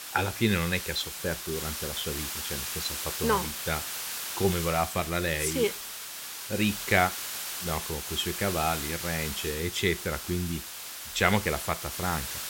alla fine non è che ha sofferto durante la sua vita, cioè nel senso ha fatto no. una vita come voleva farla lei, sì. ricca, no, con i suoi cavalli, il ranch, eccetera, quindi diciamo che l'ha fatta franca.